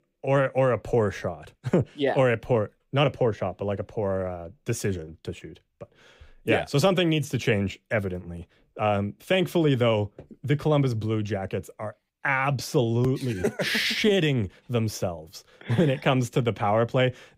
or, or a poor shot. Yeah. or a poor, not a poor shot, but like a poor uh, decision to shoot. But yeah. yeah. So something needs to change evidently. Um, thankfully, though, the Columbus Blue Jackets are absolutely shitting themselves when it comes to the power play.